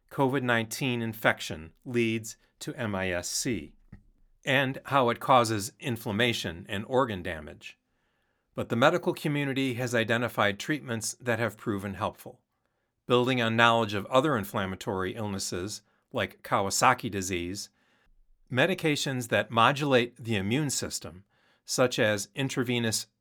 COVID 19 infection leads to MISC and how it causes inflammation and organ damage. But the medical community has identified treatments that have proven helpful. Building on knowledge of other inflammatory illnesses, like Kawasaki disease, medications that modulate the immune system, such as intravenous